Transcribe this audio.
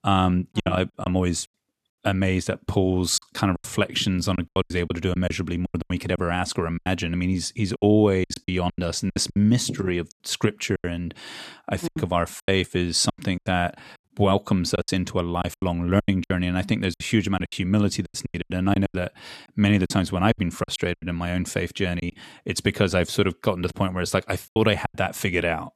um you know I, i'm always amazed at paul's kind of reflections on a god who is able to do immeasurably more than we could ever ask or imagine i mean he's he's always beyond us and this mystery of scripture and i think of our faith is something that Welcomes us into a lifelong learning journey. And I think there's a huge amount of humility that's needed. And I know that many of the times when I've been frustrated in my own faith journey, it's because I've sort of gotten to the point where it's like, I thought I had that figured out.